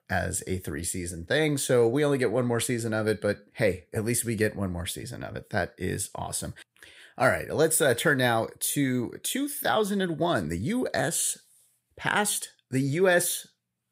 as a 3 season thing. So, we only get one more season of it, but hey, at least we get one more season of it. That is awesome. All right, let's uh, turn now to 2001. The US passed the US